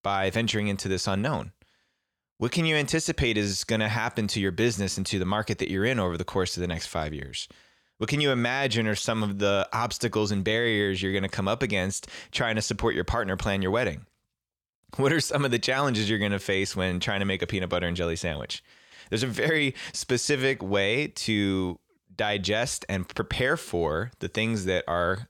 by venturing into this unknown? What can you anticipate is going to happen to your business and to the market that you're in over the course of the next five years? What can you imagine are some of the obstacles and barriers you're going to come up against trying to support your partner, plan your wedding? What are some of the challenges you're going to face when trying to make a peanut butter and jelly sandwich? There's a very specific way to digest and prepare for the things that are